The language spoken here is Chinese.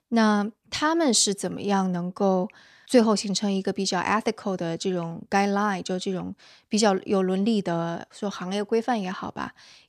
那他们是怎么样能够？最后形成一个比较 ethical 的这种 guideline，就这种比较有伦理的说行业规范也好吧